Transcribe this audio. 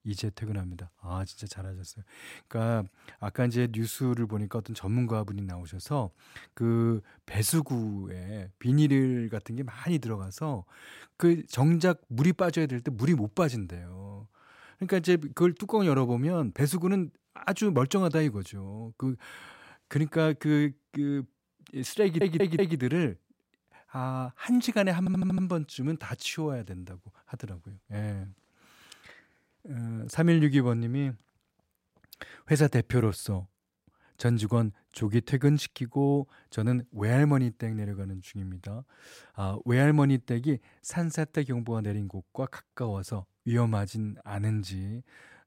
이제 퇴근합니다. 아, 진짜 잘하셨어요. 그러니까 아까 이제 뉴스를 보니까 어떤 전문가분이 나오셔서 그 배수구에 비닐 같은 게 많이 들어가서 그 정작 물이 빠져야 될때 물이 못 빠진대요. 그러니까 이제 그걸 뚜껑 열어보면 배수구는 아주 멀쩡하다 이거죠. 그, 그러니까 그, 그, 쓰레기들을, 아, 한 시간에 한 번쯤은 다 치워야 된다고 하더라고요. 예. 3162번님이 회사 대표로서 전 직원 조기 퇴근시키고 저는 외할머니 댁 내려가는 중입니다. 아, 외할머니 댁이 산사태 경보가 내린 곳과 가까워서 위험하진 않은지,